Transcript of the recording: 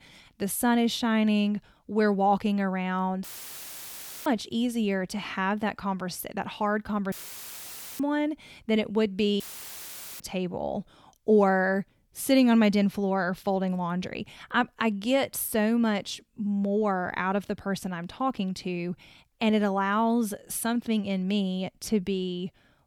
the sun is shining. We're walking around. much easier to have that conversa- that hard conversation someone than it would be table or sitting on my den floor or folding laundry. I, I get so much more out of the person I'm talking to, and it allows something in me to be